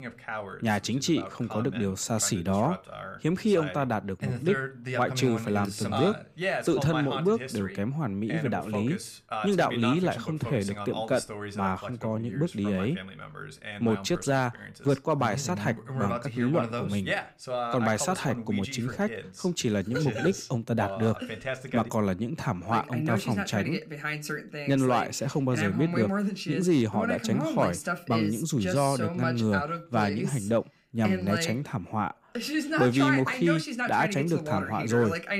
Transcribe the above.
nhà chính trị không có được điều xa xỉ đó hiếm khi ông ta đạt được mục đích ngoại trừ phải làm từng bước tự thân mỗi bước đều kém hoàn mỹ về đạo lý nhưng đạo lý lại không thể được tiệm cận mà không có những bước đi ấy một triết gia vượt qua bài sát hạch bằng các lý luận của mình còn bài sát hạch của một chính khách không chỉ là những mục đích ông ta đạt được mà còn là những thảm họa ông ta phòng tránh nhân loại sẽ không bao giờ biết được những gì họ đã tránh khỏi bằng những rủi ro được ngăn ngừa và những hành động nhằm né tránh thảm họa bởi vì một khi đã tránh được thảm họa rồi